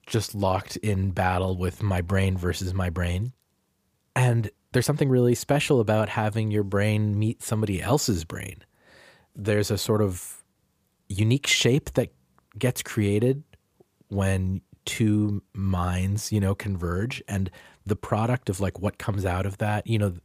just locked in battle with my brain versus my brain. And there's something really special about having your brain meet somebody else's brain. There's a sort of unique shape that. Gets created when two minds, you know, converge. And the product of like what comes out of that, you know,